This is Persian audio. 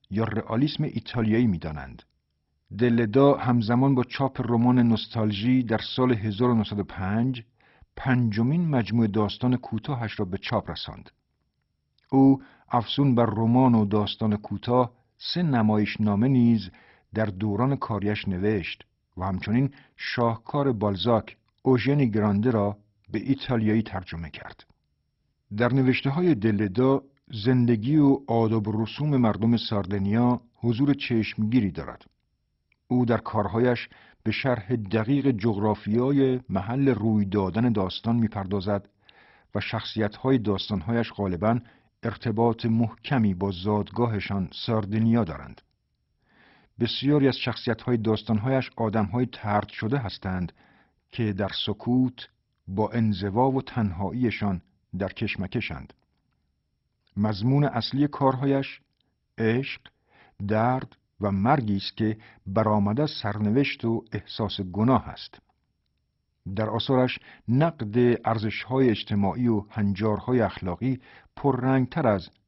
یا رئالیسم ایتالیایی می‌دانند. دلدا همزمان با چاپ رمان نوستالژی در سال 1905 پنجمین مجموعه داستان کوتاهش را به چاپ رساند. او افزون بر رمان و داستان کوتاه سه نمایش نامه نیز در دوران کاریش نوشت و همچنین شاهکار بالزاک اوژن گرانده را به ایتالیایی ترجمه کرد. در نوشته های دلدا زندگی و آداب رسوم مردم ساردنیا حضور چشمگیری دارد. او در کارهایش به شرح دقیق جغرافیای محل روی دادن داستان می و شخصیتهای داستانهایش غالبا ارتباط محکمی با زادگاهشان ساردنیا دارند. بسیاری از شخصیتهای داستانهایش آدمهای ترد شده هستند که در سکوت با انزوا و تنهاییشان در کشمکشند. مضمون اصلی کارهایش، عشق، درد، و مرگی است که برآمده سرنوشت و احساس گناه است در آثارش نقد ارزشهای اجتماعی و هنجارهای اخلاقی پررنگتر از